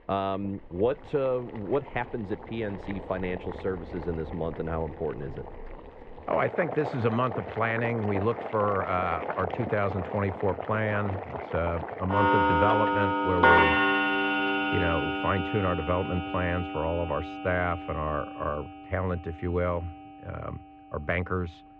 Um, what uh, what happens at PNC Financial Services in this month, and how important is it? Oh, I think this is a month of planning. We look for uh, our 2024 plan. It's a, a month of development where we, you know, fine tune our development plans for all of our staff and our our talent, if you will, um, our bankers.